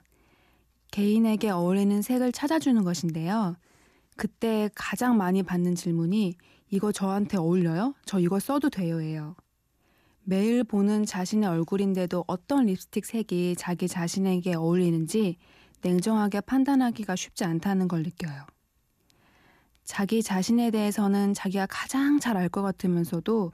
개인에게 어울리는 색을 찾아주는 것인데요. 그때 가장 많이 받는 질문이 이거 저한테 어울려요 저 이거 써도 돼요예요 매일 보는 자신의 얼굴인데도 어떤 립스틱 색이 자기 자신에게 어울리는지 냉정하게 판단하기가 쉽지 않다는 걸 느껴요 자기 자신에 대해서는 자기가 가장 잘알것 같으면서도